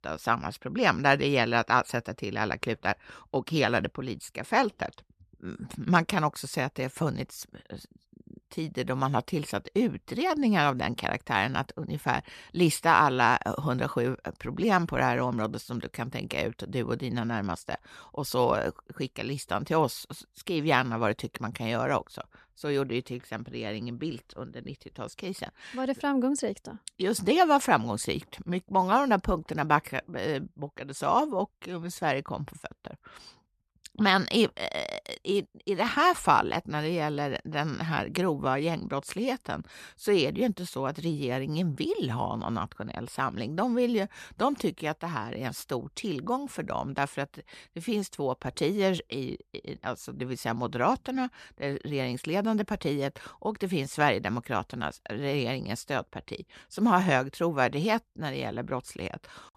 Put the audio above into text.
samhällsproblem där det gäller att sätta till alla klutar och hela det politiska fältet. Man kan också säga att det har funnits tider då man har tillsatt utredningar av den karaktären att ungefär lista alla 107 problem på det här området som du kan tänka ut, du och dina närmaste. Och så skicka listan till oss. Och skriv gärna vad du tycker man kan göra också. Så gjorde ju till exempel regeringen Bildt under 90-talskrisen. Var det framgångsrikt då? Just det var framgångsrikt. Många av de där punkterna bockades av och Sverige kom på fötter. Men i, i, i det här fallet, när det gäller den här grova gängbrottsligheten, så är det ju inte så att regeringen vill ha någon nationell samling. De, vill ju, de tycker att det här är en stor tillgång för dem, därför att det finns två partier, i, i, alltså, det vill säga Moderaterna, det regeringsledande partiet, och det finns Sverigedemokraternas regeringens stödparti, som har hög trovärdighet när det gäller brottslighet.